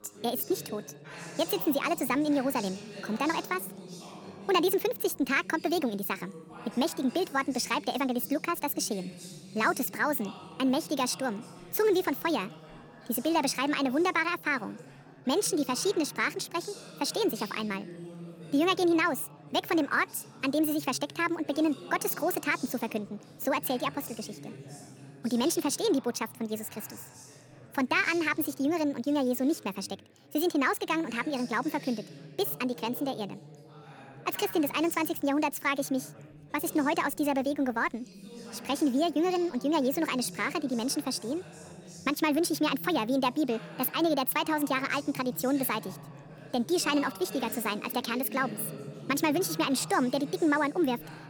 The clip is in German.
er ist nicht tot. Jetzt sitzen sie alle zusammen in Jerusalem. Kommt da noch etwas? Und an diesem 50. Tag kommt Bewegung in die Sache. Mit mächtigen Bildworten beschreibt der Evangelist Lukas das Geschehen: lautes Brausen, ein mächtiger Sturm, Zungen wie von Feuer. Diese Bilder beschreiben eine wunderbare Erfahrung: Menschen, die verschiedene Sprachen sprechen, verstehen sich auf einmal. Die Jünger gehen hinaus, weg von dem Ort, an dem sie sich versteckt haben und beginnen, Gottes große Taten zu verkünden, so erzählt die Apostelgeschichte. Und die Menschen verstehen die Botschaft von Jesus Christus. Von da an haben sich die Jüngerinnen und Jünger Jesu nicht mehr versteckt, sie sind hinausgegangen und haben ihren Glauben verkündet, bis an die Grenzen der Erde. Als Christin des 21. Jahrhunderts frage ich mich, was ist nur heute aus dieser Bewegung geworden? Sprechen wir Jüngerinnen und Jünger Jesu noch eine Sprache, die die Menschen verstehen? Manchmal wünsche ich mir ein Feuer wie in der Bibel, das einige der 2000 Jahre alten Traditionen beseitigt. Denn die scheinen oft wichtiger zu sein als der Kern des Glaubens. Manchmal wünsche ich mir einen Sturm, der die dicken Mauern umwirft,